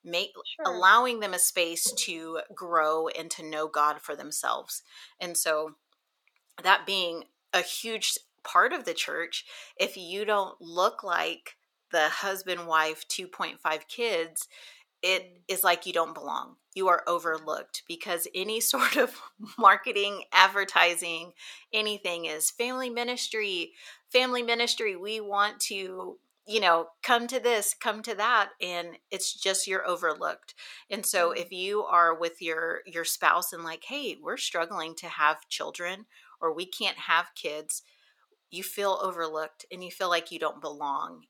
make sure. allowing them a space to grow and to know God for themselves. And so that being a huge part of the church if you don't look like the husband wife 2.5 kids it is like you don't belong you are overlooked because any sort of marketing advertising anything is family ministry family ministry we want to you know come to this come to that and it's just you're overlooked and so mm-hmm. if you are with your your spouse and like hey we're struggling to have children or we can't have kids you feel overlooked and you feel like you don't belong.